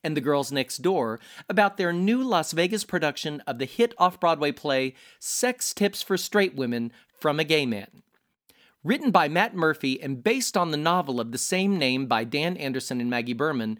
and The Girls Next Door, about their new Las Vegas production of the hit off Broadway play Sex Tips for Straight Women from a Gay Man. Written by Matt Murphy and based on the novel of the same name by Dan Anderson and Maggie Berman,